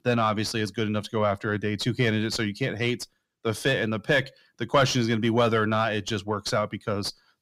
then obviously it's good enough to go after a day two candidate. So you can't hate the fit and the pick. The question is going to be whether or not it just works out, because